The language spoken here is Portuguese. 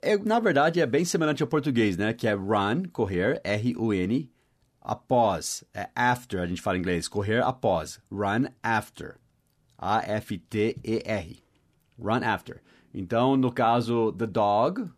É, na verdade é bem semelhante ao português, né? Que é run, correr, R-U-N, após. É after, a gente fala em inglês. Correr após. Run after. A-F-T-E-R. Run after. Então, no caso, the dog